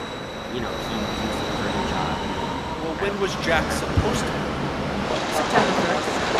you know he he was looking for a new job and then well when was Jack supposed yet? to move in? September first